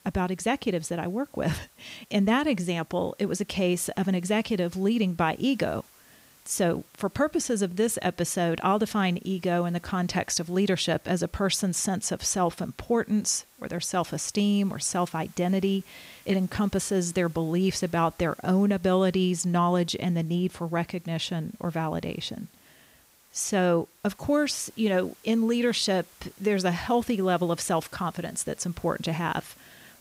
about executives that I work with. In that example, it was a case of an executive leading by ego. So, for purposes of this episode, I'll define ego in the context of leadership as a person's sense of self importance or their self esteem or self identity. It encompasses their beliefs about their own abilities, knowledge, and the need for recognition or validation. So, of course, you know, in leadership, there's a healthy level of self confidence that's important to have.